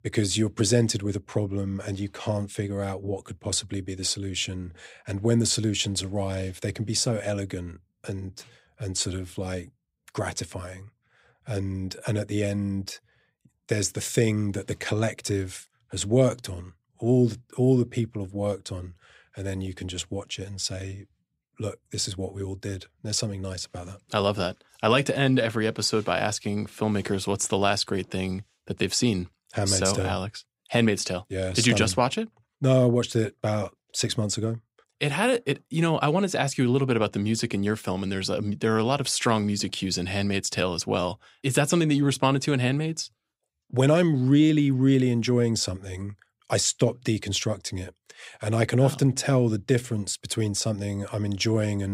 because you're presented with a problem and you can't figure out what could possibly be the solution and when the solutions arrive they can be so elegant and and sort of like gratifying and and at the end there's the thing that the collective has worked on all the, all the people have worked on and then you can just watch it and say look this is what we all did there's something nice about that i love that i like to end every episode by asking filmmakers what's the last great thing that they've seen handmaid's so, tale alex handmaid's tale yes. did you um, just watch it no i watched it about six months ago it had a, it you know i wanted to ask you a little bit about the music in your film and there's a, there are a lot of strong music cues in handmaid's tale as well is that something that you responded to in handmaid's when i'm really really enjoying something I stopped deconstructing it. And I can often tell the difference between something I'm enjoying and